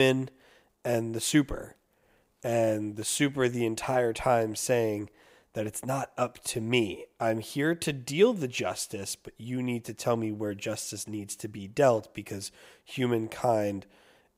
and the super and the super the entire time saying that it's not up to me i'm here to deal the justice but you need to tell me where justice needs to be dealt because humankind